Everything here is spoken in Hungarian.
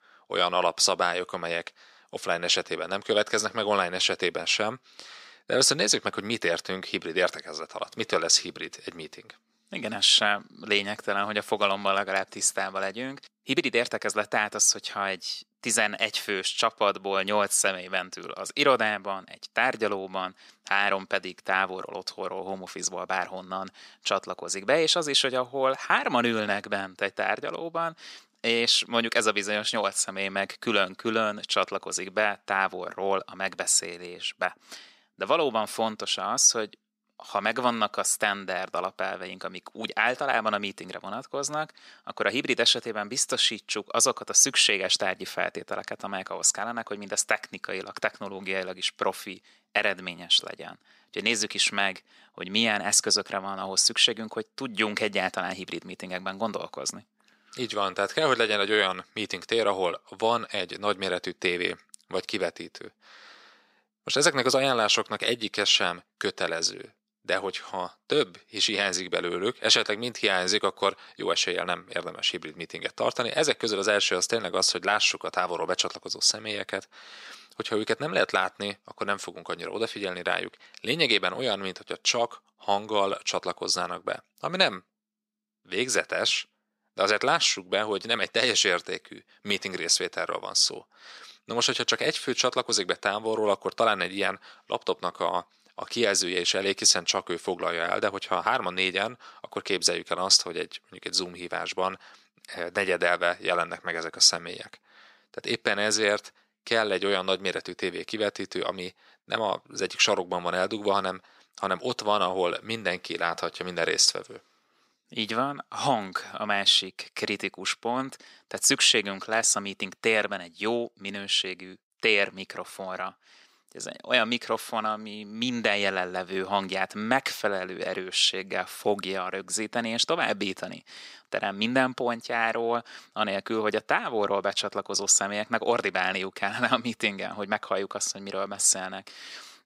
olyan alapszabályok, amelyek Offline esetében nem következnek meg online esetében sem. De először nézzük meg, hogy mit értünk hibrid értekezlet alatt. Mitől lesz hibrid egy meeting? Igen, az sem lényegtelen, hogy a fogalomban legalább tisztában legyünk. Hibrid értekezlet, tehát az, hogyha egy 11 fős csapatból 8 személyben ül az irodában, egy tárgyalóban, három pedig távolról otthorról, homofizból bárhonnan csatlakozik be, és az is, hogy ahol hárman ülnek bent egy tárgyalóban, és mondjuk ez a bizonyos nyolc személy meg külön-külön csatlakozik be távolról a megbeszélésbe. De valóban fontos az, hogy ha megvannak a standard alapelveink, amik úgy általában a meetingre vonatkoznak, akkor a hibrid esetében biztosítsuk azokat a szükséges tárgyi feltételeket, amelyek ahhoz kellene, hogy mindez technikailag, technológiailag is profi, eredményes legyen. Úgyhogy nézzük is meg, hogy milyen eszközökre van ahhoz szükségünk, hogy tudjunk egyáltalán hibrid meetingekben gondolkozni. Így van, tehát kell, hogy legyen egy olyan meeting tér, ahol van egy nagyméretű tévé vagy kivetítő. Most ezeknek az ajánlásoknak egyike sem kötelező, de hogyha több is hiányzik belőlük, esetleg mind hiányzik, akkor jó eséllyel nem érdemes hibrid meetinget tartani. Ezek közül az első az tényleg az, hogy lássuk a távolról becsatlakozó személyeket, hogyha őket nem lehet látni, akkor nem fogunk annyira odafigyelni rájuk. Lényegében olyan, mint mintha csak hanggal csatlakozzának be, ami nem végzetes, de azért lássuk be, hogy nem egy teljes értékű meeting részvételről van szó. Na most, hogyha csak egy fő csatlakozik be távolról, akkor talán egy ilyen laptopnak a, a kijelzője is elég, hiszen csak ő foglalja el, de hogyha hárman négyen, akkor képzeljük el azt, hogy egy, mondjuk egy Zoom hívásban negyedelve jelennek meg ezek a személyek. Tehát éppen ezért kell egy olyan nagyméretű tévé kivetítő, ami nem az egyik sarokban van eldugva, hanem, hanem ott van, ahol mindenki láthatja minden résztvevő. Így van. Hang a másik kritikus pont, tehát szükségünk lesz a meeting térben egy jó minőségű térmikrofonra. Ez egy olyan mikrofon, ami minden jelenlevő hangját megfelelő erősséggel fogja rögzíteni és továbbítani. terem minden pontjáról, anélkül, hogy a távolról becsatlakozó személyeknek ordibálniuk kellene a meetingen, hogy meghalljuk azt, hogy miről beszélnek.